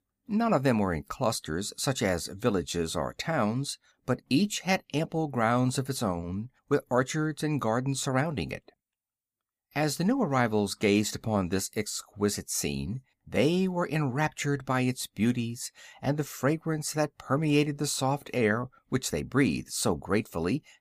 none of them were in clusters such as villages or towns but each had ample grounds of its own with orchards and gardens surrounding it as the new arrivals gazed upon this exquisite scene they were enraptured by its beauties and the fragrance that permeated the soft air which they breathed so gratefully